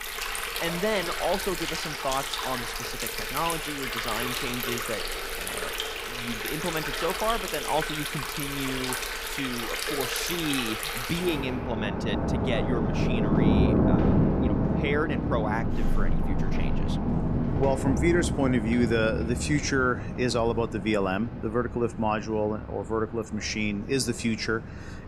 And then also give us some thoughts on the specific technology or design changes that. Uh, You've implemented so far, but then also you continue to foresee being implemented to get your machinery, um, you know, prepared and proactive for any future changes. Well, from Viter's point of view, the, the future is all about the VLM, the Vertical Lift Module or Vertical Lift Machine is the future.